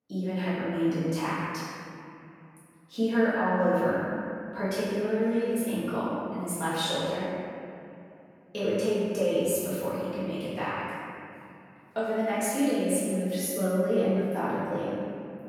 even had remained intact. He hurt all over, particularly his ankle and his left shoulder. It would take days before he could make it back. Over the next few days, he moved slowly and methodically.